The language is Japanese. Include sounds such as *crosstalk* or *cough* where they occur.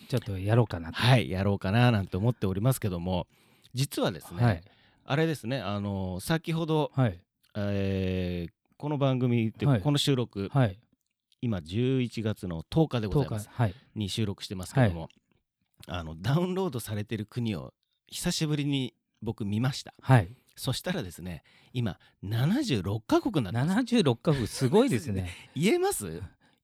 ちょっとやろうかないはい、やろうかななんて思っておりますけども実はですね、はいあれです、ね、あの先ほど、はいえー、この番組って、はい、この収録、はい、今11月の10日でございます、はい、に収録してますけども、はい、あのダウンロードされてる国を久しぶりに僕見ました、はい、そしたらですね今76か国になんです76か国すごいですね *laughs* 言えます